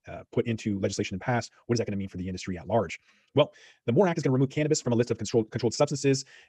put into legislation and passed what is that going to mean for the industry at large well the more act is going to remove cannabis from a list of controlled, controlled substances